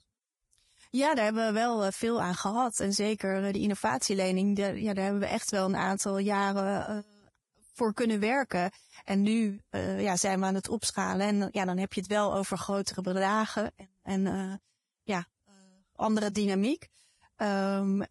Ja, daar hebben we wel veel aan gehad. En zeker de innovatielening, daar, ja, daar hebben we echt wel een aantal jaren uh, voor kunnen werken. En nu uh, ja, zijn we aan het opschalen en ja, dan heb je het wel over grotere bedragen en, en uh, ja, andere dynamiek. Um,